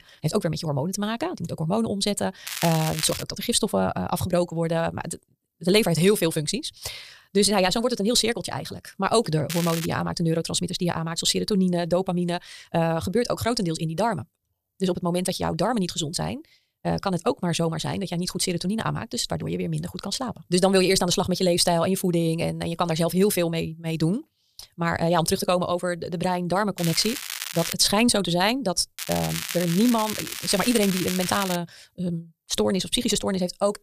heeft ook weer met je hormonen te maken. Die moet ook hormonen omzetten. Uh, zorgt ook dat de gifstoffen uh, afgebroken worden. Maar de, de lever heeft heel veel functies. Dus nou ja, zo wordt het een heel cirkeltje eigenlijk. Maar ook de hormonen die je aanmaakt, de neurotransmitters die je aanmaakt, zoals serotonine, dopamine, uh, gebeurt ook grotendeels in die darmen. Dus op het moment dat jouw darmen niet gezond zijn, uh, kan het ook maar zomaar zijn dat jij niet goed serotonine aanmaakt. Dus waardoor je weer minder goed kan slapen. Dus dan wil je eerst aan de slag met je leefstijl en je voeding. En, en je kan daar zelf heel veel mee, mee doen. Maar uh, ja, om terug te komen over de, de brein-darmen-connectie: dat het schijnt zo te zijn dat um, er niemand, zeg maar iedereen die een mentale. Um, Stoornis of psychische stoornis heeft ook